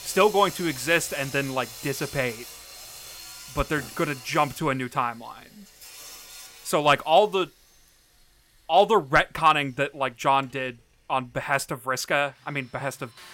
still going to exist and then like dissipate, but they're mm-hmm. gonna jump to a new timeline. So like all the all the retconning that like John did on behest of Riska, I mean behest of